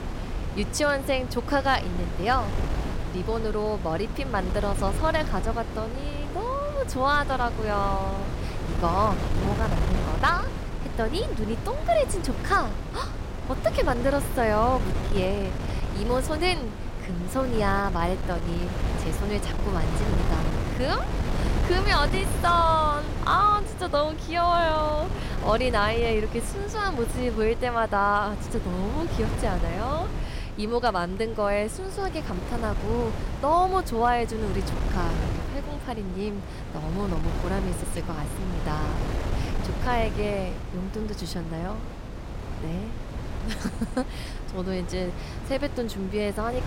유치원생 조카가 있는데요. 리본으로 머리핀 만들어서 설에 가져갔더니 너무 좋아하더라고요. 이거 이모가 만든 거다? 했더니 눈이 동그래진 조카. 어떻게 만들었어요? 묻기에. 이모 손은 금손이야? 말했더니 제 손을 자꾸 만집니다. 금? 금이 어딨어? 아, 진짜 너무 귀여워요. 어린아이에 이렇게 순수한 모습이 보일 때마다 진짜 너무 귀엽지 않아요? 이모가 만든 거에 순수하게 감탄하고 너무 좋아해주는 우리 조카, 우리 808이님. 너무너무 보람이 있었을 것 같습니다. 조카에게 용돈도 주셨나요? 네. 저도 이제 세뱃돈 준비해서